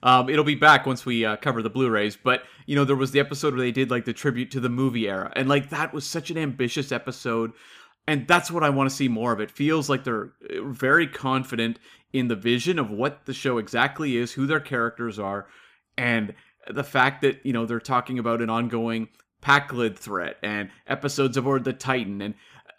Um, It'll be back once we uh, cover the Blu-rays, but you know there was the episode where they did like the tribute to the movie era, and like that was such an ambitious episode, and that's what I want to see more of. It feels like they're very confident in the vision of what the show exactly is, who their characters are. And the fact that you know they're talking about an ongoing Packlid threat and episodes aboard the Titan, and